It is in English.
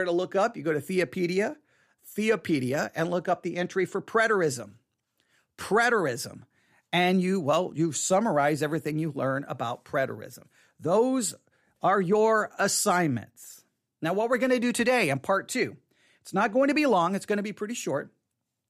to look up. You go to Theopedia, Theopedia, and look up the entry for preterism preterism and you well you summarize everything you learn about preterism those are your assignments now what we're going to do today in part two it's not going to be long it's going to be pretty short